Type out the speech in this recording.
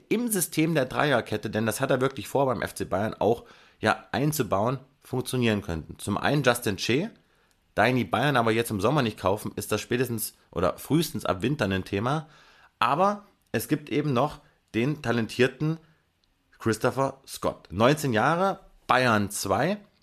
im System der Dreierkette, denn das hat er wirklich vor beim FC Bayern auch, ja einzubauen, funktionieren könnten. Zum einen Justin Che, da ihn die Bayern aber jetzt im Sommer nicht kaufen, ist das spätestens oder frühestens ab Winter ein Thema. Aber es gibt eben noch den talentierten Christopher Scott. 19 Jahre, Bayern 2,